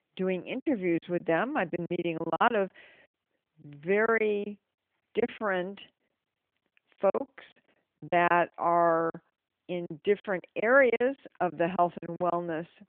doing interviews with them. I've been meeting a lot of very different folks that are in different areas of the health and wellness